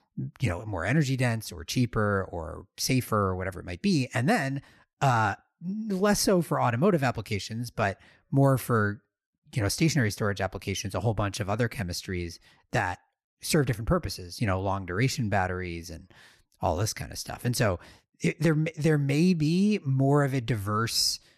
you know more energy dense or cheaper or safer or whatever it might be and then uh less so for automotive applications but more for you know stationary storage applications a whole bunch of other chemistries that serve different purposes you know long duration batteries and all this kind of stuff and so it, there, there may be more of a diverse